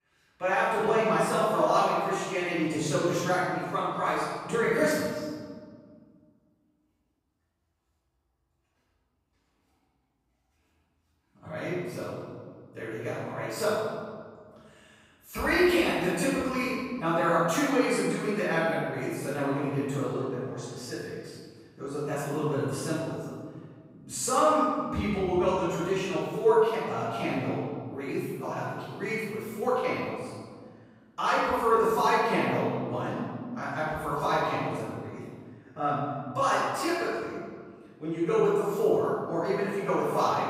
but I have to blame myself for allowing Christianity to so distract me from Christ during Christmas. All right, so there you go. All right, so three candle. Typically, now there are two ways of doing the Advent wreath. So now we're going to get into a little bit more specifics. A, that's a little bit of the symbolism. Some people will go the traditional four ca- uh, candle wreath. They'll have the wreath with four candles. I prefer the five candle one. I, I prefer five candles in the wreath. Um, but typically, when you go with the four, or even if you go with five.